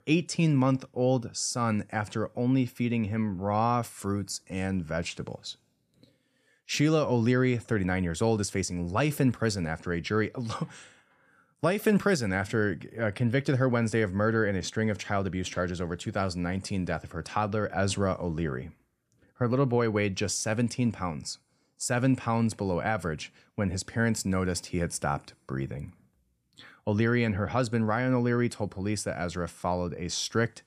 18 month old son after only feeding him raw fruits and vegetables. Sheila O'Leary, 39 years old, is facing life in prison after a jury, life in prison after uh, convicted her Wednesday of murder and a string of child abuse charges over 2019 death of her toddler, Ezra O'Leary. Her little boy weighed just 17 pounds, seven pounds below average when his parents noticed he had stopped breathing. O'Leary and her husband, Ryan O'Leary, told police that Ezra followed a strict